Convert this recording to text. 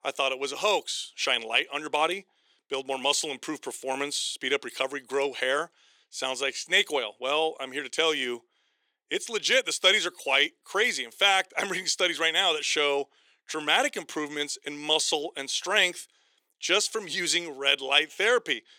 I thought it was a hoax. Shine light on your body, build more muscle, improve performance, speed up recovery, grow hair. Sounds like snake oil. Well, I'm here to tell you it's legit. The studies are quite crazy. In fact, I'm reading studies right now that show dramatic improvements in muscle and strength. Just from using red light therapy.